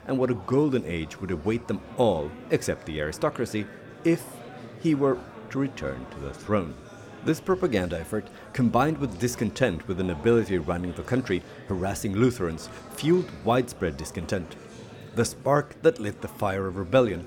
and what a golden age would await them all, except the aristocracy, if he were to return to the throne. This propaganda effort, combined with discontent with the nobility running the country, harassing Lutherans, fueled widespread discontent. The spark that lit the fire of rebellion